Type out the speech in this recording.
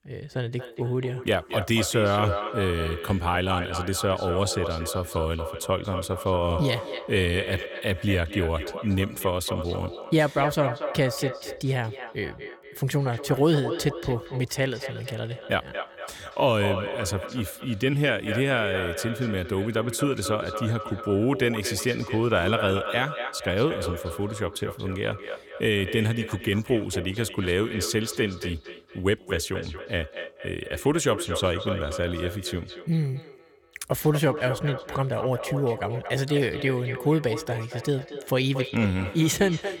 øh, sådan at det kan gå hurtigere. Ja, og det sørger øh, compileren, altså det sørger oversætteren så for, eller fortolkeren så for, ja. øh, at det bliver gjort nemt for os som bruger. Ja, browser kan sætte de her øh, funktioner til rådighed tæt på metallet, som man kalder det. Ja. ja. Og øh, altså i, i, den her, i det her øh, tilfælde med Adobe, der betyder det så, at de har kunne bruge den eksisterende kode, der allerede er skrevet, og som får Photoshop til at fungere. Øh, den har de kunne genbruge, så de ikke har skulle lave en selvstændig webversion af, øh, af Photoshop, som så ikke ville være særlig effektiv. Mm. Og Photoshop er jo sådan et program, der er over 20 år gammelt. Altså det er jo, det er jo en kodebase, der har eksisteret for evigt. Mm-hmm. I, sådan,